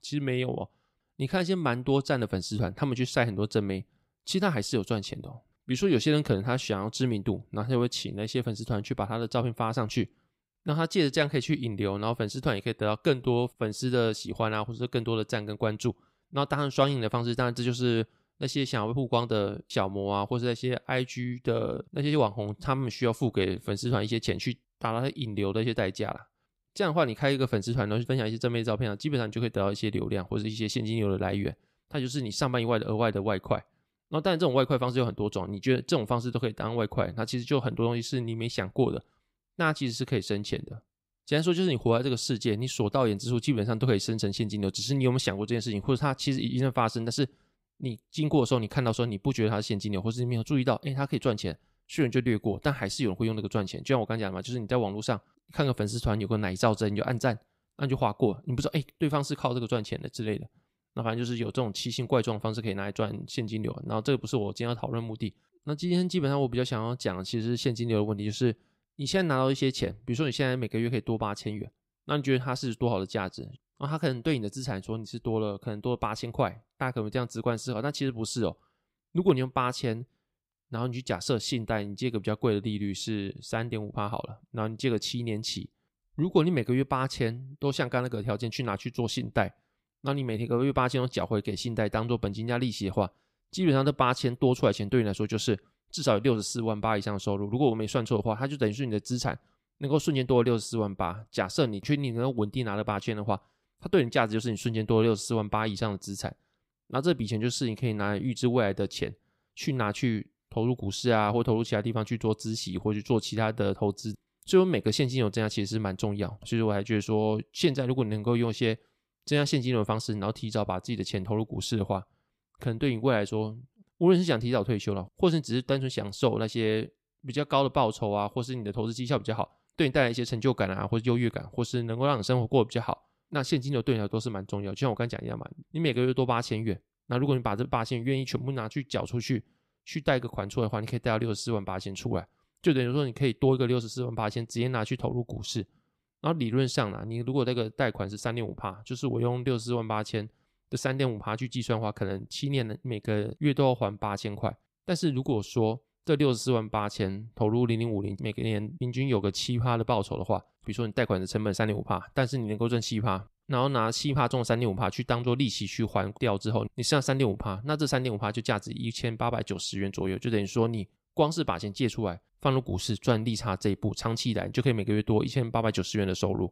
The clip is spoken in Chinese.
其实没有哦。你看一些蛮多站的粉丝团，他们去晒很多真妹。其实他还是有赚钱的、哦，比如说有些人可能他想要知名度，然后他就会请那些粉丝团去把他的照片发上去，那他借着这样可以去引流，然后粉丝团也可以得到更多粉丝的喜欢啊，或者是更多的赞跟关注，然后当然双赢的方式，当然这就是那些想要曝光的小模啊，或者那些 IG 的那些网红，他们需要付给粉丝团一些钱去达到引流的一些代价啦。这样的话，你开一个粉丝团然后去分享一些正面的照片啊，基本上就可以得到一些流量或者是一些现金流的来源，它就是你上班以外的额外的外快。然后，当然，这种外快方式有很多种。你觉得这种方式都可以当外快，那其实就很多东西是你没想过的。那其实是可以生钱的。简单说，就是你活在这个世界，你所到眼之处，基本上都可以生成现金流。只是你有没有想过这件事情，或者它其实已经发生，但是你经过的时候，你看到说你不觉得它是现金流，或者是你没有注意到，哎，它可以赚钱，虽然就略过。但还是有人会用这个赚钱。就像我刚讲的嘛，就是你在网络上看个粉丝团有个奶罩针，你就按赞，按就划过，你不知道，哎，对方是靠这个赚钱的之类的。那反正就是有这种奇形怪状的方式可以拿来赚现金流，然后这个不是我今天要讨论目的。那今天基本上我比较想要讲，其实现金流的问题就是，你现在拿到一些钱，比如说你现在每个月可以多八千元，那你觉得它是多好的价值、啊？后它可能对你的资产來说你是多了，可能多了八千块，大家可能这样直观思考，但其实不是哦。如果你用八千，然后你去假设信贷，你借个比较贵的利率是三点五八好了，然后你借个七年期，如果你每个月八千都像刚那个条件去拿去做信贷。那你每天每个月八千都缴回给信贷当做本金加利息的话，基本上这八千多出来钱，对你来说就是至少有六十四万八以上的收入。如果我没算错的话，它就等于是你的资产能够瞬间多了六十四万八。假设你确定能够稳定拿了八千的话，它对你价值就是你瞬间多六十四万八以上的资产。那这笔钱就是你可以拿来预支未来的钱，去拿去投入股市啊，或投入其他地方去做资息或去做其他的投资。所以我每个现金流增加其实是蛮重要。所以我还觉得说，现在如果你能够用一些。增加现金流的方式，然后提早把自己的钱投入股市的话，可能对你未来,來说，无论是想提早退休了，或是只是单纯享受那些比较高的报酬啊，或是你的投资绩效比较好，对你带来一些成就感啊，或者优越感，或是能够让你生活过得比较好，那现金流对你来说都是蛮重要。就像我刚讲一样嘛，你每个月多八千元，那如果你把这八千元一全部拿去缴出去，去贷个款出来的话，你可以贷到六十四万八千出来，就等于说你可以多一个六十四万八千直接拿去投入股市。然后理论上呢、啊，你如果那个贷款是三点五就是我用六十四万八千的三点五去计算的话，可能七年每个月都要还八千块。但是如果说这六十四万八千投入零0五零，每个年平均有个七帕的报酬的话，比如说你贷款的成本三点五但是你能够挣七帕，然后拿七帕中的三点五去当做利息去还掉之后，你剩下三点五那这三点五就价值一千八百九十元左右，就等于说你。光是把钱借出来放入股市赚利差这一步，长期来你就可以每个月多一千八百九十元的收入